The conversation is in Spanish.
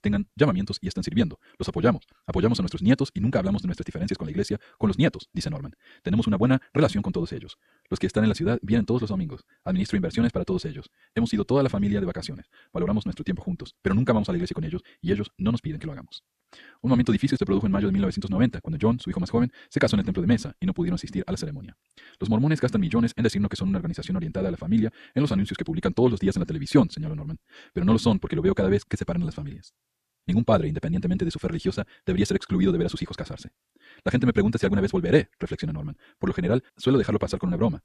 tengan llamamientos y están sirviendo. Los apoyamos, apoyamos a nuestros nietos y nunca hablamos de nuestras diferencias con la Iglesia con los nietos, dice Norman. Tenemos una buena relación con todos ellos. Los que están en la ciudad vienen todos los domingos. Administro inversiones para todos ellos hemos sido toda la familia de vacaciones. Valoramos nuestro tiempo juntos, pero nunca vamos a la iglesia con ellos y ellos no nos piden que lo hagamos. Un momento difícil se produjo en mayo de 1990, cuando John, su hijo más joven, se casó en el templo de mesa y no pudieron asistir a la ceremonia. Los mormones gastan millones en decirnos que son una organización orientada a la familia en los anuncios que publican todos los días en la televisión, señaló Norman. Pero no lo son porque lo veo cada vez que separan a las familias. Ningún padre, independientemente de su fe religiosa, debería ser excluido de ver a sus hijos casarse. La gente me pregunta si alguna vez volveré, reflexiona Norman. Por lo general suelo dejarlo pasar con una broma.